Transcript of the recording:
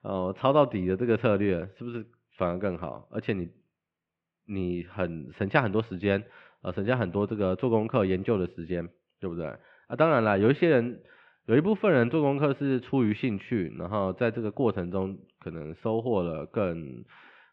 呃，抄到底的这个策略，是不是反而更好？而且你你很省下很多时间，呃，省下很多这个做功课、研究的时间，对不对？啊，当然了，有一些人。有一部分人做功课是出于兴趣，然后在这个过程中可能收获了更